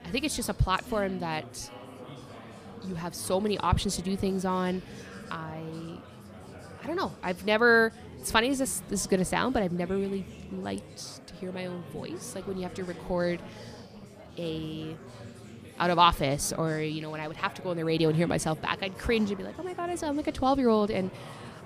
I think it's just a platform that you have so many options to do things on. I I don't know. I've never it's funny as this, this is gonna sound, but I've never really liked to hear my own voice. Like when you have to record a out of office or you know when I would have to go on the radio and hear myself back, I'd cringe and be like, oh my God I'm like a 12 year old. And